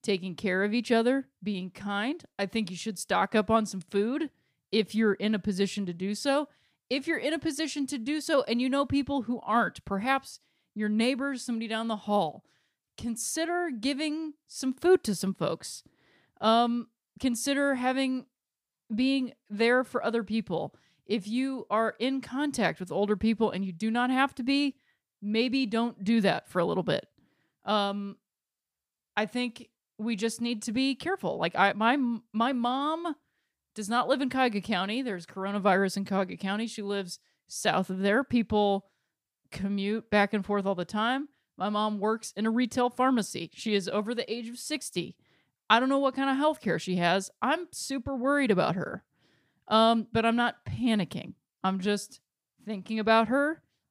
taking care of each other, being kind. I think you should stock up on some food if you're in a position to do so. If you're in a position to do so and you know people who aren't, perhaps your neighbors somebody down the hall consider giving some food to some folks um, consider having being there for other people if you are in contact with older people and you do not have to be maybe don't do that for a little bit um, i think we just need to be careful like I, my my mom does not live in Kaiga county there's coronavirus in kagga county she lives south of there people commute back and forth all the time my mom works in a retail pharmacy she is over the age of 60 i don't know what kind of health care she has i'm super worried about her um, but i'm not panicking i'm just thinking about her